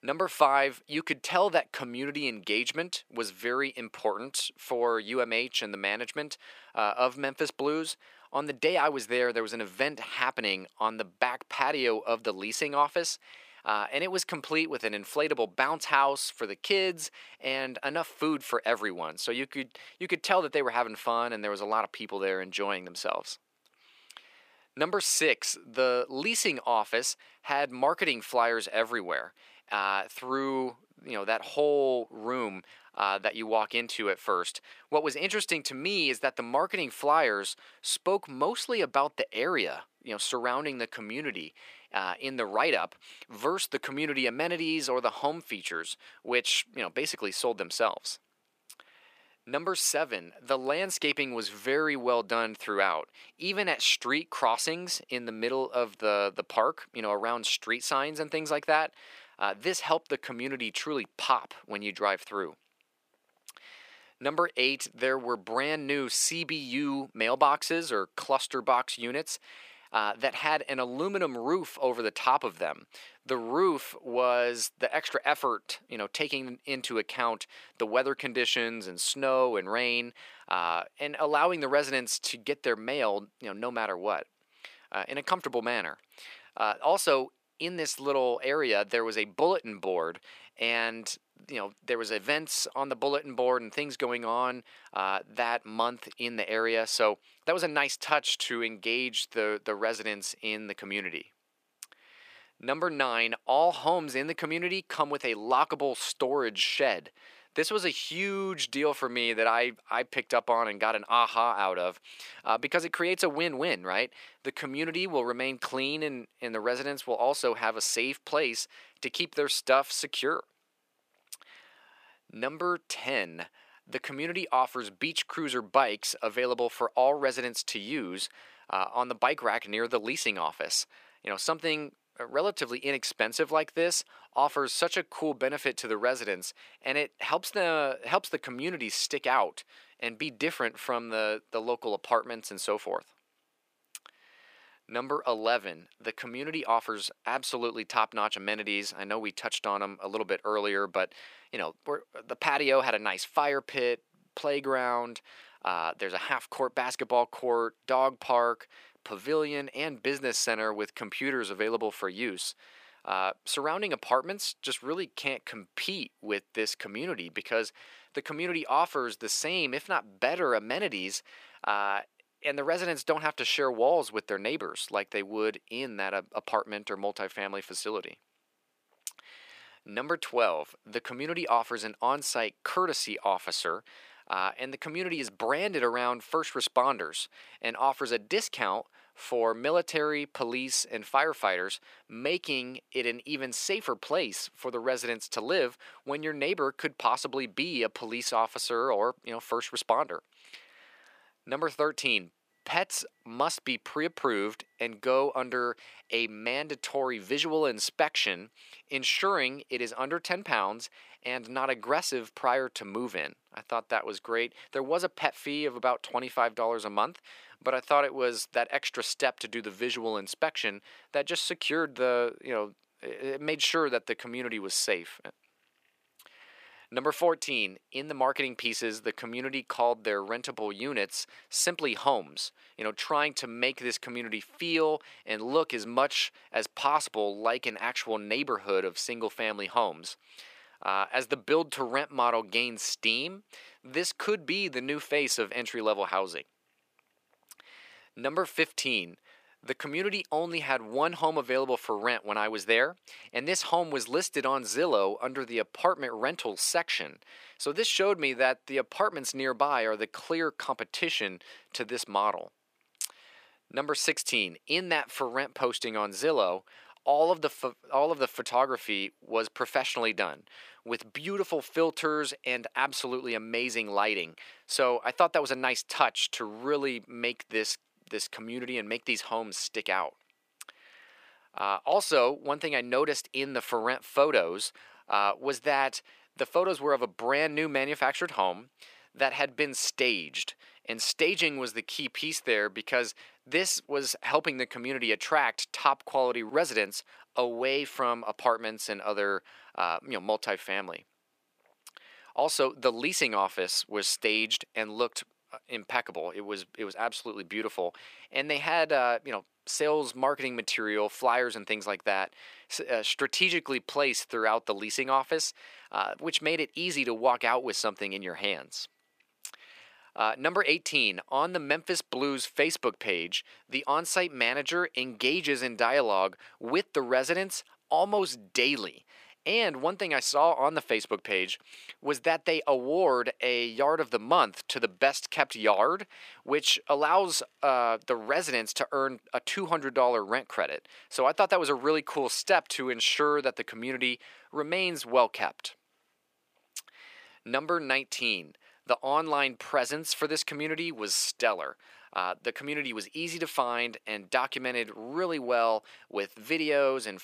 Number five, you could tell that community engagement was very important for UMH and the management uh, of Memphis Blues. On the day I was there, there was an event happening on the back patio of the leasing office, uh, and it was complete with an inflatable bounce house for the kids and enough food for everyone. So, you could, you could tell that they were having fun, and there was a lot of people there enjoying themselves. Number six, the leasing office had marketing flyers everywhere uh, through you know, that whole room uh, that you walk into at first. What was interesting to me is that the marketing flyers spoke mostly about the area you know, surrounding the community uh, in the write up versus the community amenities or the home features, which you know, basically sold themselves. Number Seven, the landscaping was very well done throughout. Even at street crossings in the middle of the, the park, you know around street signs and things like that, uh, this helped the community truly pop when you drive through. Number eight, there were brand new CBU mailboxes or cluster box units. Uh, that had an aluminum roof over the top of them. The roof was the extra effort, you know, taking into account the weather conditions and snow and rain uh, and allowing the residents to get their mail, you know, no matter what uh, in a comfortable manner. Uh, also, in this little area, there was a bulletin board and you know there was events on the bulletin board and things going on uh, that month in the area, so that was a nice touch to engage the the residents in the community. Number nine, all homes in the community come with a lockable storage shed. This was a huge deal for me that I I picked up on and got an aha out of, uh, because it creates a win-win. Right, the community will remain clean and and the residents will also have a safe place to keep their stuff secure. Number 10, the community offers beach cruiser bikes available for all residents to use uh, on the bike rack near the leasing office. You know, something relatively inexpensive like this offers such a cool benefit to the residents and it helps the helps the community stick out and be different from the, the local apartments and so forth. Number eleven, the community offers absolutely top-notch amenities. I know we touched on them a little bit earlier, but you know, we're, the patio had a nice fire pit, playground. Uh, there's a half-court basketball court, dog park, pavilion, and business center with computers available for use. Uh, surrounding apartments just really can't compete with this community because the community offers the same, if not better, amenities. Uh, and the residents don't have to share walls with their neighbors like they would in that uh, apartment or multifamily facility. Number twelve, the community offers an on-site courtesy officer, uh, and the community is branded around first responders and offers a discount for military, police, and firefighters, making it an even safer place for the residents to live. When your neighbor could possibly be a police officer or you know first responder. Number thirteen. Pets must be pre approved and go under a mandatory visual inspection, ensuring it is under 10 pounds and not aggressive prior to move in. I thought that was great. There was a pet fee of about $25 a month, but I thought it was that extra step to do the visual inspection that just secured the, you know, it made sure that the community was safe number 14 in the marketing pieces the community called their rentable units simply homes you know trying to make this community feel and look as much as possible like an actual neighborhood of single-family homes uh, as the build-to-rent model gains steam this could be the new face of entry-level housing number 15 the community only had one home available for rent when I was there, and this home was listed on Zillow under the apartment rental section. So this showed me that the apartments nearby are the clear competition to this model. Number 16 in that for rent posting on Zillow, all of the ph- all of the photography was professionally done with beautiful filters and absolutely amazing lighting. So I thought that was a nice touch to really make this this community and make these homes stick out. Uh, also, one thing I noticed in the for rent photos uh, was that the photos were of a brand new manufactured home that had been staged. And staging was the key piece there because this was helping the community attract top quality residents away from apartments and other, uh, you know, multifamily. Also, the leasing office was staged and looked. Uh, impeccable. It was it was absolutely beautiful, and they had uh, you know sales marketing material, flyers, and things like that, uh, strategically placed throughout the leasing office, uh, which made it easy to walk out with something in your hands. Uh, number eighteen on the Memphis Blues Facebook page, the on-site manager engages in dialogue with the residents almost daily. And one thing I saw on the Facebook page was that they award a yard of the month to the best kept yard, which allows uh, the residents to earn a $200 rent credit. So I thought that was a really cool step to ensure that the community remains well kept. Number 19, the online presence for this community was stellar. Uh, the community was easy to find and documented really well with videos and